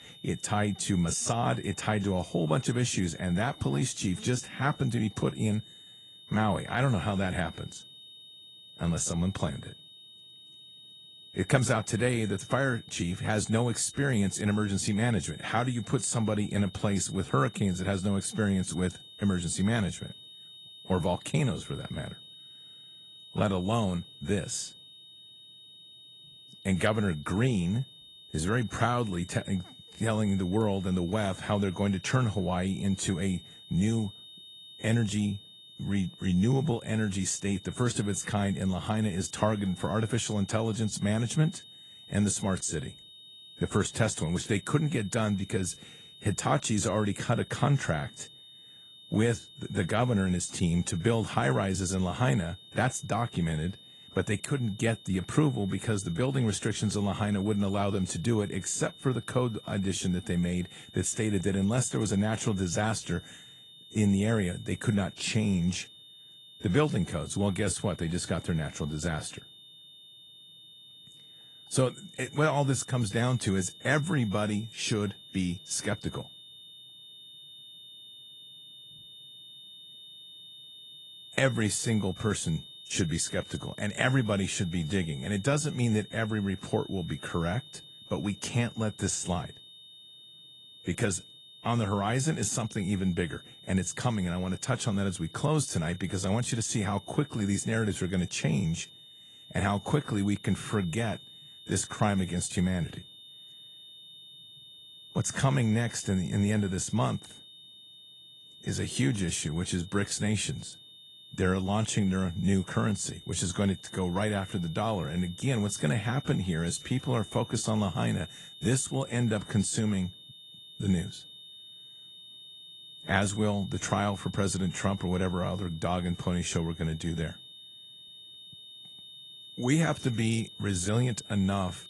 It tied to Mossad. It tied to a whole bunch of issues. And that police chief just happened to be put in Maui. I don't know how that happens unless someone planned it. It comes out today that the fire chief has no experience in emergency management. How do you put somebody in a place with hurricanes that has no experience with emergency management or volcanoes, for that matter, let alone this? And Governor Green is very proudly te- telling the world and the WEF how they're going to turn Hawaii into a new energy. Re- renewable energy state, the first of its kind in Lahaina, is targeted for artificial intelligence management and the smart city, the first test one, which they couldn't get done because Hitachi's already cut a contract with the governor and his team to build high rises in Lahaina. That's documented, but they couldn't get the approval because the building restrictions in Lahaina wouldn't allow them to do it, except for the code addition that they made that stated that unless there was a natural disaster, in the area, they could not change the building codes. Well, guess what? They just got their natural disaster. So, what well, all this comes down to is everybody should be skeptical. Every single person should be skeptical and everybody should be digging. And it doesn't mean that every report will be correct, but we can't let this slide because. On the horizon is something even bigger, and it's coming. And I want to touch on that as we close tonight because I want you to see how quickly these narratives are going to change and how quickly we can forget this crime against humanity. What's coming next in the, in the end of this month is a huge issue, which is BRICS nations. They're launching their new currency, which is going to go right after the dollar. And again, what's going to happen here is people are focused on Lahaina, this will end up consuming the news. As will the trial for President Trump or whatever other dog and pony show we're going to do there. We have to be resilient enough